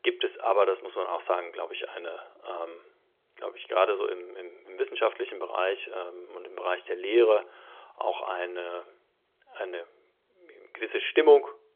gibt es aber, das muss man auch sagen, glaube ich, eine ähm, glaube ich, gerade so im, im, im wissenschaftlichen Bereich ähm, und im Bereich der Lehre auch eine, eine gewisse Stimmung,